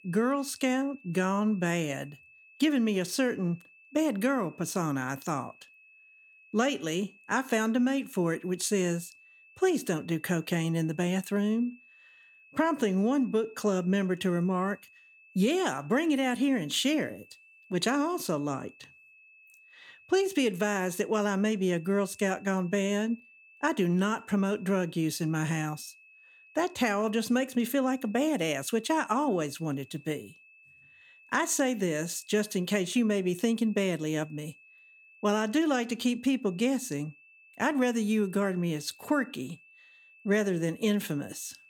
Girl Scout Gone Bad, giving me a certain bad girl persona, I thought. Lately, I found a mate for it which says, Please don't do cocaine in the bathroom, prompting one book club member to remark, Yeah, bring it out here and share it, which I also liked. Please be advised that while I may be a Girl Scout gone bad, I do not promote drug use in my house. That towel just makes me feel like a badass, which I always wanted to be. I say this just in case you may be thinking badly of me. While I do like to keep people guessing, I'd rather you regard me as quirky rather than infamous.